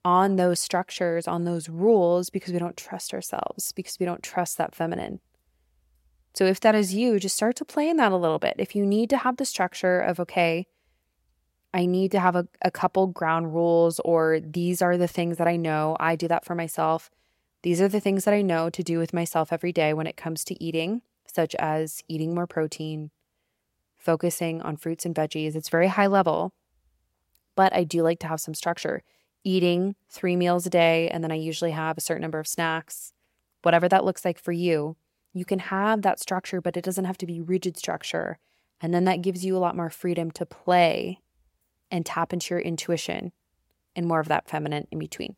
on those structures, on those rules, because we don't trust ourselves, because we don't trust that feminine. So if that is you, just start to play in that a little bit. If you need to have the structure of, okay, I need to have a a couple ground rules, or these are the things that I know, I do that for myself. These are the things that I know to do with myself every day when it comes to eating, such as eating more protein. Focusing on fruits and veggies. It's very high level, but I do like to have some structure. Eating three meals a day, and then I usually have a certain number of snacks, whatever that looks like for you, you can have that structure, but it doesn't have to be rigid structure. And then that gives you a lot more freedom to play and tap into your intuition and more of that feminine in between.